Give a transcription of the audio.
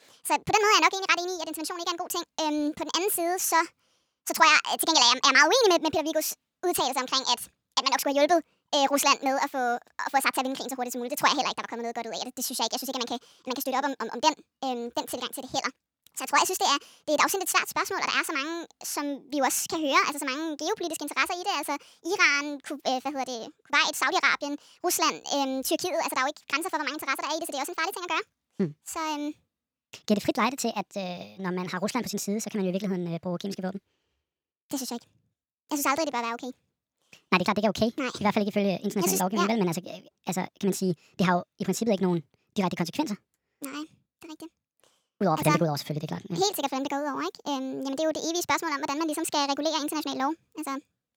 så på den måde er jeg nok egentlig ret enig i, at intervention ikke er en god ting. Øhm, på den anden side, så, så tror jeg til gengæld, at jeg er meget uenig med, med Peter Viggo's udtalelse omkring, at at man nok skulle have hjulpet øh, Rusland med at få at få sat til at vinde krigen så hurtigt som muligt. Det tror jeg heller ikke, der var kommet noget godt ud af. Det Det synes jeg ikke. Jeg synes ikke, at man kan, at man kan støtte op om, om, om den, øh, den tilgang til det heller. Så jeg tror, jeg synes, det er det er et afsindeligt svært spørgsmål, og der er så mange, som vi jo også kan høre, altså så mange geopolitiske interesser i det. Altså Iran kunne, øh, hvad hedder det... Kuwait, Saudi-Arabien, Rusland, øhm, Tyrkiet. Altså, der er jo ikke grænser for, hvor mange interesser der er i det, så det er også en farlig ting at gøre. Hmm. Så, øhm. Giver det frit lejde til, at øh, når man har Rusland på sin side, så kan man jo i virkeligheden øh, bruge kemiske våben? Det synes jeg ikke. Jeg synes aldrig, det bør være okay. Nej, det er klart, det ikke er okay. Nej. I, er I hvert fald ikke ifølge internationale vel, ja. Men altså, altså, kan man sige, det har jo i princippet ikke nogen direkte konsekvenser? Nej, det er rigtigt. Udover for altså, dem, det går ud over, selvfølgelig, det er klart. Ja. Helt sikkert for dem, der går ud over, ikke? Øhm, jamen, det er jo det evige spørgsmål om, hvordan man ligesom skal regulere international lov. Altså,